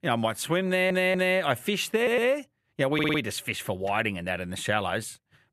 you know, I might swim there, I fish there. Yeah, we just fish for Whiting and that in the shallows.